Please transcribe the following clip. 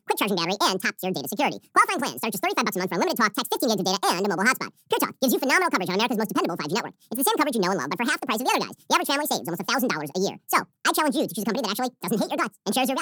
quick charging battery, and top-tier data security. Qualifying plans start at just 35 bucks a month for unlimited talk, text, 15 gigs of data, and a mobile hotspot. Peer Talk gives you phenomenal coverage on America's most dependable 5G network. It's the same coverage you know and love, but for half the price of the other guys. The average family saves almost $1,000 a year. So, I challenge you to choose a company that actually doesn't hate your guts and shares your